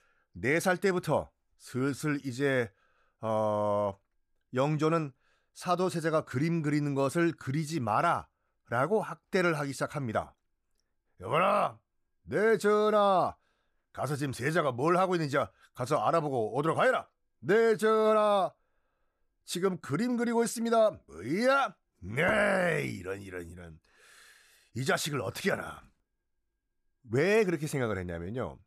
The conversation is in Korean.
4살 때부터 슬슬 이제 어, 영조는 사도세자가 그림 그리는 것을 그리지 마라라고 학대를 하기 시작합니다. 여보라, 내 네, 전하, 가서 지금 세자가 뭘 하고 있는지 가서 알아보고 오도록 하여라. 내 전하, 지금 그림 그리고 있습니다. 뭐야, 네, 이런 이런 이런. 이 자식을 어떻게 하나? 왜 그렇게 생각을 했냐면요,